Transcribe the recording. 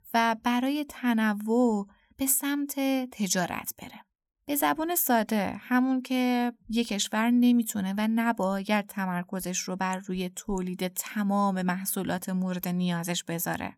و برای تنوع به سمت تجارت بره. به زبان ساده همون که یک کشور نمیتونه و نباید تمرکزش رو بر روی تولید تمام محصولات مورد نیازش بذاره.